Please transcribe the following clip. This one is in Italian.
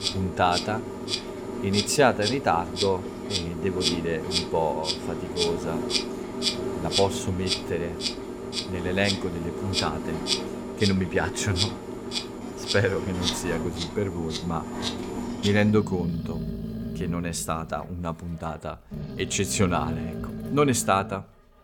puntata. Iniziata in ritardo e devo dire un po' faticosa, la posso mettere nell'elenco delle puntate che non mi piacciono, spero che non sia così per voi, ma mi rendo conto che non è stata una puntata eccezionale, ecco non è stata